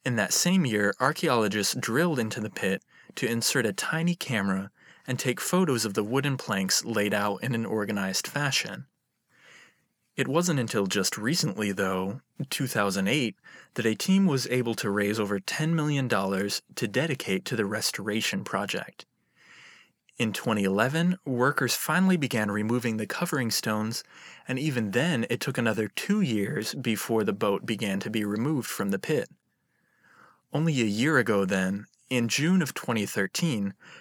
In that same year, archaeologists drilled into the pit to insert a tiny camera and take photos of the wooden planks laid out in an organized fashion. It wasn't until just recently, though, 2008, that a team was able to raise over $10 million to dedicate to the restoration project. In 2011, workers finally began removing the covering stones, and even then it took another two years before the boat began to be removed from the pit. Only a year ago then, in June of 2013,